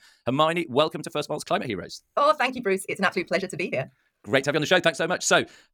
Hermione, welcome to First World's Climate Heroes. Oh, thank you, Bruce. It's an absolute pleasure to be here. Great to have you on the show. Thanks so much. So,